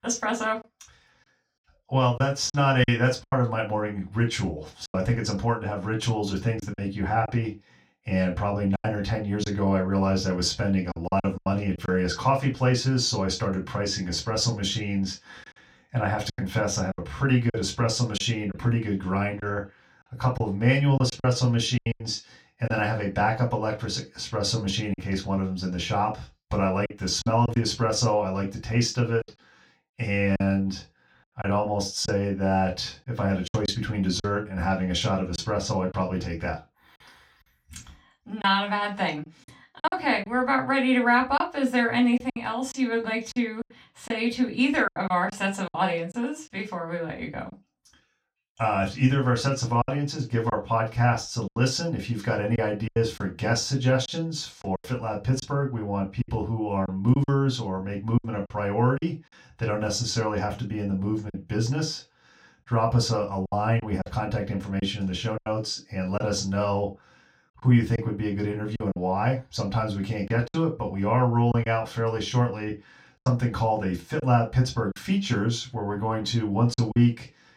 espresso well that's not a that's part of my morning ritual so i think it's important to have rituals or things that make you happy and probably 9 or 10 years ago i realized i was spending a lot of money at various coffee places so i started pricing espresso machines and i have to confess i have a pretty good espresso machine a pretty good grinder a couple of manual espresso machines and then i have a backup electric espresso machine in case one of them's in the shop but i like the smell of the espresso i like the taste of it and i'd almost say that if i had a choice between dessert and having a shot of espresso i'd probably take that not a bad thing. Okay, we're about ready to wrap up. Is there anything else you would like to say to either of our sets of audiences before we let you go? Uh either of our sets of audiences, give our podcasts a listen. If you've got any ideas for guest suggestions for FitLab Pittsburgh, we want people who are movers or make movement a priority. They don't necessarily have to be in the movement business. Drop us a, a line. We have contact information in the show notes and let us know who you think would be a good interview and why sometimes we can't get to it but we are rolling out fairly shortly something called a fitlab pittsburgh features where we're going to once a week